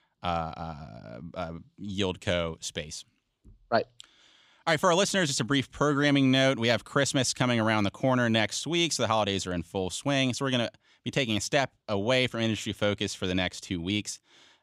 uh, yield co space. Right. All right. For our listeners, just a brief programming note. We have Christmas coming around the corner next week. So, the holidays are in full swing. So, we're going to be taking a step away from industry focus for the next two weeks.